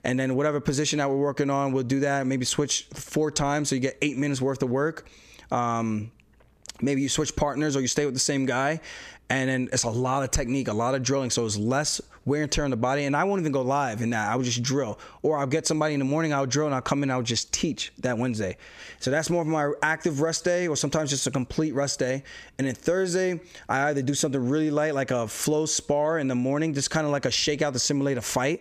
and then whatever position that we're working on, we'll do that. Maybe switch four times so you get eight minutes worth of work. Um maybe you switch partners or you stay with the same guy, and then it's a lot of technique, a lot of drilling. So it's less wear and tear on the body. And I won't even go live in that. I would just drill. Or I'll get somebody in the morning, I'll drill and I'll come in, I'll just teach that Wednesday. So that's more of my active rest day, or sometimes just a complete rest day. And then Thursday, I either do something really light, like a flow spar in the morning, just kind of like a shakeout to simulate a fight,